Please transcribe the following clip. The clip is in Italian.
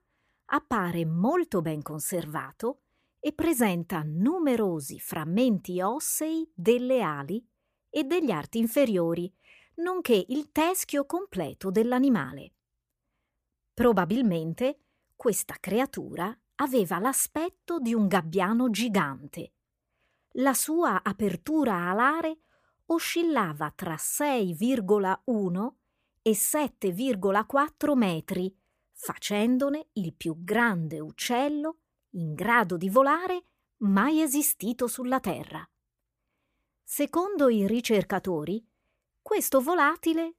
appare molto ben conservato. E presenta numerosi frammenti ossei delle ali e degli arti inferiori, nonché il teschio completo dell'animale. Probabilmente questa creatura aveva l'aspetto di un gabbiano gigante. La sua apertura alare oscillava tra 6,1 e 7,4 metri, facendone il più grande uccello in grado di volare mai esistito sulla Terra. Secondo i ricercatori, questo volatile